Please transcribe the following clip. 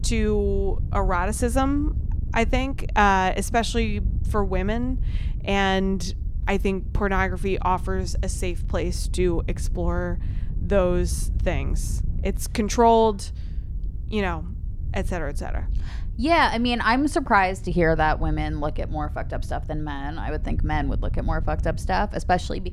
to eroticism i think uh especially for women and i think pornography offers a safe place to explore those things it's controlled you know et cetera et cetera yeah, I mean I'm surprised to hear that women look at more fucked up stuff than men. I would think men would look at more fucked up stuff, especially